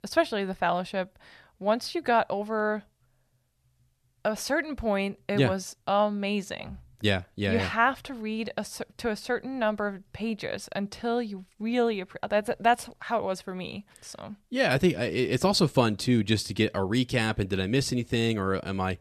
especially the fellowship once you got over a certain point it yeah. was amazing yeah yeah you yeah. have to read a cer- to a certain number of pages until you really appre- that's that's how it was for me so yeah i think it's also fun too just to get a recap and did i miss anything or am i